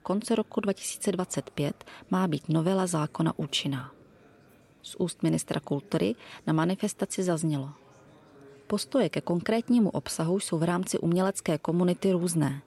konce roku 2025 má být novela zákona účinná. Z úst ministra kultury na manifestaci zaznělo. Postoje ke konkrétnímu obsahu jsou v rámci umělecké komunity různé,